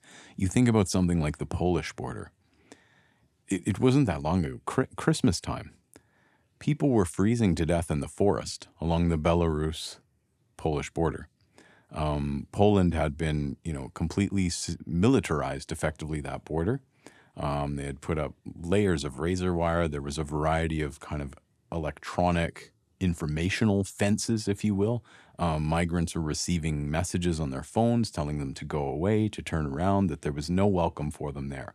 You think about something like the Polish border. It wasn't that long ago, Christmas time. People were freezing to death in the forest along the Belarus Polish border. Um, Poland had been, you know, completely militarized effectively that border. Um, they had put up layers of razor wire. There was a variety of kind of electronic, Informational fences, if you will, um, migrants are receiving messages on their phones telling them to go away, to turn around, that there was no welcome for them there.